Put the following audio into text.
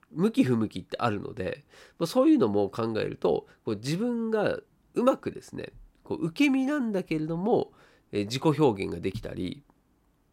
向き不向きってあるのでそういうのも考えるとこう自分がうまくですねこう受け身なんだけれども自己表現ができたり